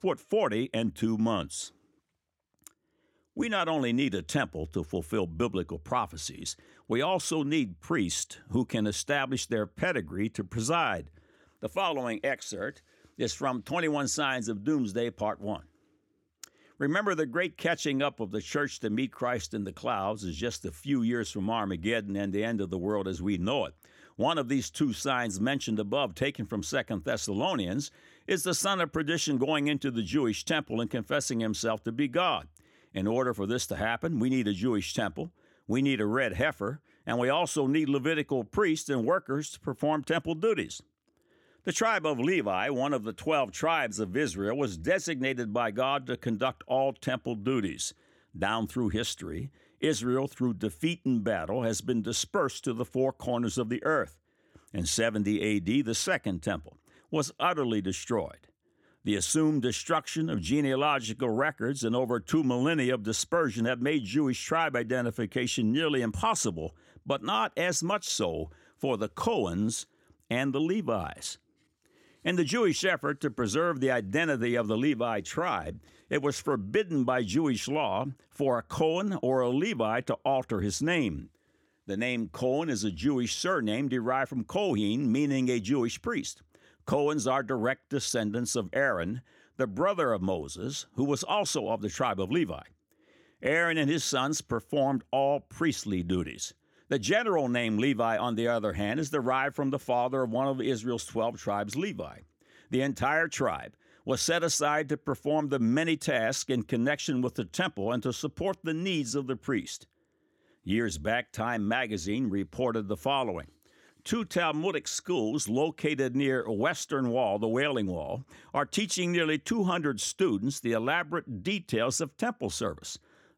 forty and two months. We not only need a temple to fulfill biblical prophecies, we also need priests who can establish their pedigree to preside the following excerpt is from 21 signs of doomsday part 1 remember the great catching up of the church to meet christ in the clouds is just a few years from armageddon and the end of the world as we know it. one of these two signs mentioned above taken from second thessalonians is the son of perdition going into the jewish temple and confessing himself to be god in order for this to happen we need a jewish temple we need a red heifer and we also need levitical priests and workers to perform temple duties the tribe of levi, one of the twelve tribes of israel, was designated by god to conduct all temple duties. down through history, israel, through defeat and battle, has been dispersed to the four corners of the earth. in 70 ad, the second temple was utterly destroyed. the assumed destruction of genealogical records and over two millennia of dispersion have made jewish tribe identification nearly impossible, but not as much so for the cohen's and the levi's in the jewish effort to preserve the identity of the levi tribe it was forbidden by jewish law for a cohen or a levi to alter his name the name cohen is a jewish surname derived from Kohen, meaning a jewish priest cohen's are direct descendants of aaron the brother of moses who was also of the tribe of levi aaron and his sons performed all priestly duties the general name Levi on the other hand is derived from the father of one of Israel's 12 tribes Levi. The entire tribe was set aside to perform the many tasks in connection with the temple and to support the needs of the priest. Years back time magazine reported the following. Two Talmudic schools located near Western Wall, the Wailing Wall, are teaching nearly 200 students the elaborate details of temple service.